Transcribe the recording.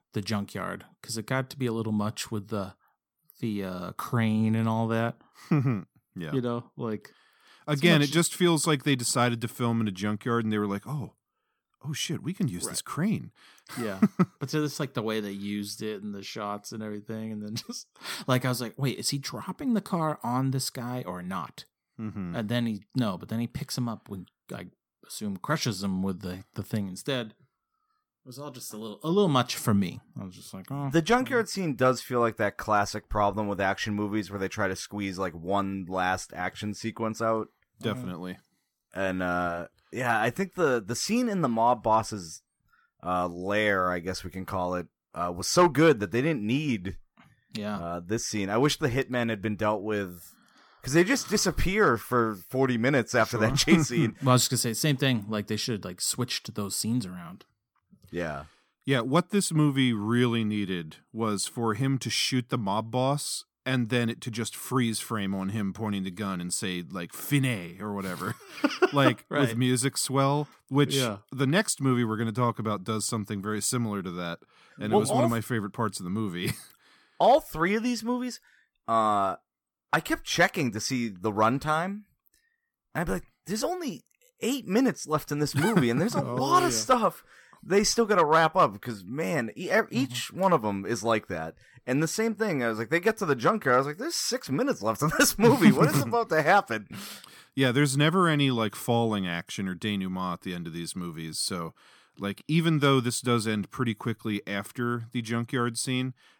the junkyard because it got to be a little much with the the uh, crane and all that. yeah. You know, like, again, much- it just feels like they decided to film in a junkyard and they were like, oh, oh shit, we can use right. this crane. yeah. But so it's like the way they used it and the shots and everything. And then just like, I was like, wait, is he dropping the car on this guy or not? Mm-hmm. And then he, no, but then he picks him up when I assume crushes him with the the thing instead it was all just a little a little much for me i was just like oh the junkyard um, scene does feel like that classic problem with action movies where they try to squeeze like one last action sequence out definitely oh. and uh yeah i think the the scene in the mob boss's uh lair i guess we can call it uh was so good that they didn't need yeah uh, this scene i wish the hitmen had been dealt with because they just disappear for 40 minutes after sure. that chase scene well, i was just gonna say same thing like they should have like switched those scenes around yeah. Yeah. What this movie really needed was for him to shoot the mob boss and then it to just freeze frame on him pointing the gun and say, like, Finney or whatever. like, right. with music swell, which yeah. the next movie we're going to talk about does something very similar to that. And well, it was one of my favorite parts of the movie. all three of these movies, uh, I kept checking to see the runtime. And I'd be like, there's only eight minutes left in this movie, and there's a oh, lot yeah. of stuff. They still got to wrap up because, man, e- each mm-hmm. one of them is like that. And the same thing, I was like, they get to the junkyard. I was like, there's six minutes left in this movie. What is about to happen? Yeah, there's never any like falling action or denouement at the end of these movies. So, like, even though this does end pretty quickly after the junkyard scene,